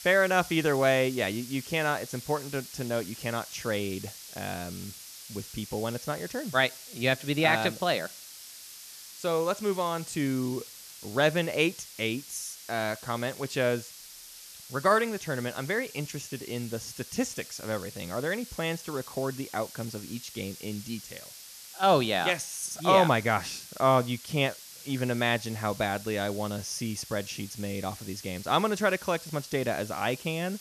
enough either way. Yeah, you, you cannot. It's important to, to note you cannot trade um, with people when it's not your turn. Right. You have to be the active um, player. So let's move on to Revan88's uh, comment, which is regarding the tournament, I'm very interested in the statistics of everything. Are there any plans to record the outcomes of each game in detail? Oh, yeah. Yes. Yeah. Oh, my gosh. Oh, you can't even imagine how badly i want to see spreadsheets made off of these games. I'm going to try to collect as much data as i can,